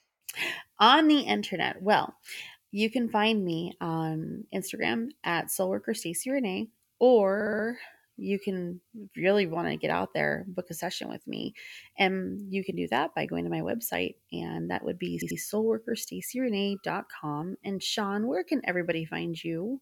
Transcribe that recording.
On the internet. Well, you can find me on Instagram at Soul Worker Stacey Renee, or you can really want to get out there book a session with me. And you can do that by going to my website, and that would be soulworkerstacyrene.com. And Sean, where can everybody find you?